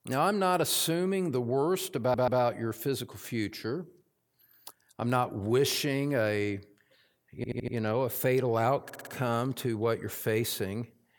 Now I'm not assuming the worst about your physical future. I'm not wishing a, you know, a fatal outcome to what you're facing.